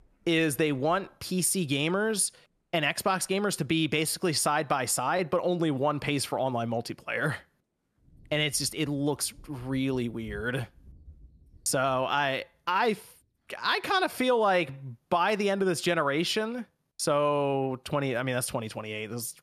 is they want PC gamers and Xbox gamers to be basically side by side, but only one pays for online multiplayer. and it's just it looks really weird. So I I I kind of feel like by the end of this generation, so 20 I mean that's 2028, that's